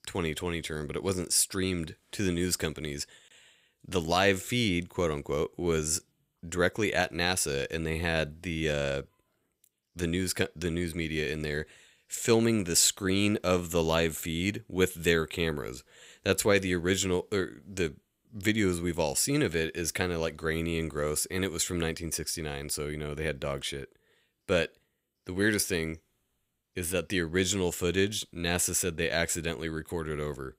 term—but it wasn't streamed to the news companies. The live feed, quote unquote, was directly at NASA, and they had the uh, the news co- the news media in there filming the screen of the live feed with their cameras. That's why the original or the videos we've all seen of it is kind of like grainy and gross, and it was from 1969, so you know they had dog shit, but. The weirdest thing is that the original footage NASA said they accidentally recorded over.